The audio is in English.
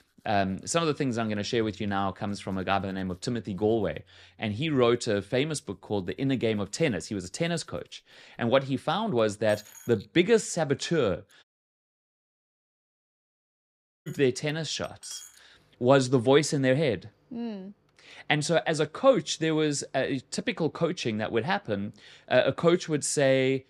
um, some of the things I'm gonna share with you now comes from a guy by the name of Timothy Galway. And he wrote a famous book called The Inner Game of Tennis. He was a tennis coach. And what he found was that the biggest saboteur improve their tennis shots was the voice in their head. Mm. And so as a coach, there was a typical coaching that would happen. Uh, a coach would say,